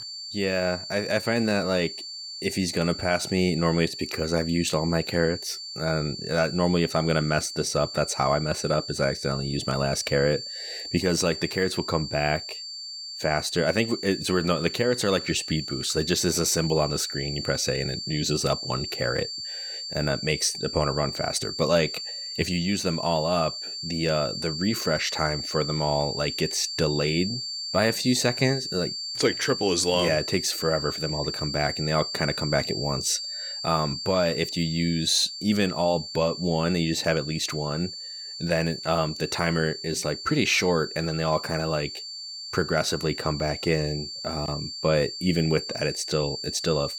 Yeah, I, I find that like if he's gonna pass me, normally it's because I've used all my carrots, and that uh, normally if I'm gonna mess this up, that's how I mess it up is I accidentally use my last carrot because like the carrots will come back faster i think it's where no the carrots are like your speed boost so they just is a symbol on the screen you press a and it uses up one carrot and that makes the opponent run faster but like if you use them all up the uh the refresh time for them all like gets delayed by a few seconds like it's like triple as long yeah it takes forever for them all to come back and they all kind of come back at once um but if you use even all but one and you just have at least one then um the timer is like pretty short and then they all kind of like progressively come back in um but even with that it's still it's still a